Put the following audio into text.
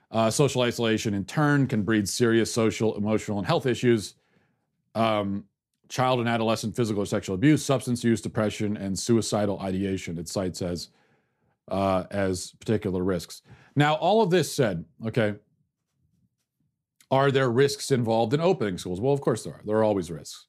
uh, social isolation in turn can breed serious social emotional and health issues um, child and adolescent physical or sexual abuse substance use depression and suicidal ideation it cites as uh, as particular risks. Now, all of this said, okay, are there risks involved in opening schools? Well, of course there are. There are always risks.